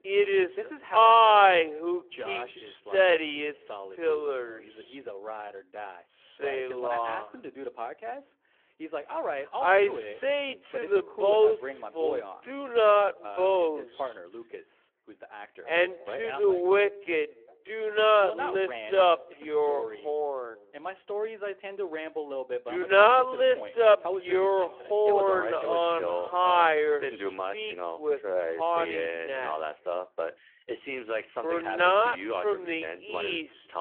it is i who keep steady its pillars selah I say to the boastful, do not boast, and to the wicked, do not lift up your horn. Do not lift up your horn on high or speak with haughty neck. For not from the east